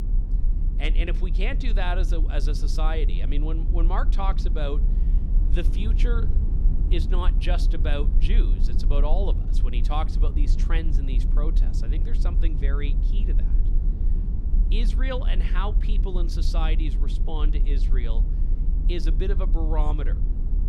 and, and if we can't do that as a, as a society i mean when, when mark talks about the future is not just about jews it's about all of us when he talks about these trends and these protests i think there's something very key to that israel and how people and societies respond to israel is a bit of a barometer